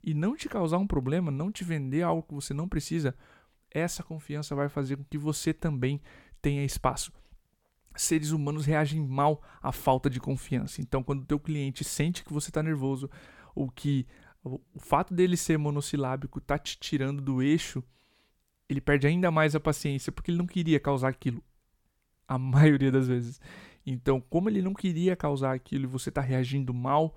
e não te causar um problema, não te vender algo que você não precisa, essa confiança vai fazer com que você também tenha espaço. Seres humanos reagem mal à falta de confiança. Então quando o teu cliente sente que você está nervoso ou que o fato dele ser monossilábico está te tirando do eixo, ele perde ainda mais a paciência porque ele não queria causar aquilo a maioria das vezes. Então, como ele não queria causar aquilo e você está reagindo mal,